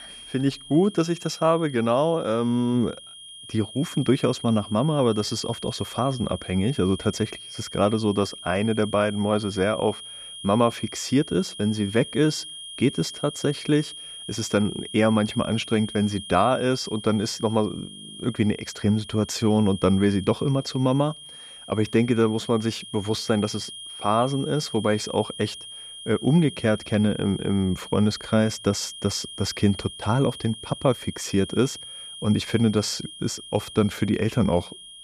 Finde ich gut, dass ich das habe, genau. Ähm, die rufen durchaus mal nach Mama, aber das ist oft auch so phasenabhängig. Also tatsächlich ist es gerade so, dass eine der beiden Mäuse sehr auf Mama fixiert ist, wenn sie weg ist geht es tatsächlich. Es ist dann eher manchmal anstrengend, wenn sie da ist und dann ist noch mal irgendwie eine Extremsituation und dann will sie doch immer zu Mama. Aber ich denke, da muss man sich bewusst sein, dass es Phasen ist, wobei ich es auch echt äh, umgekehrt kenne im, im Freundeskreis, dass, dass das Kind total auf den Papa fixiert ist und ich finde, das ist oft dann für die Eltern auch